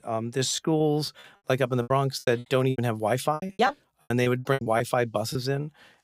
Um, there's schools like up in the Bronx that don't even have Wi-Fi. Yep. And they would bring Wi-Fi buses in,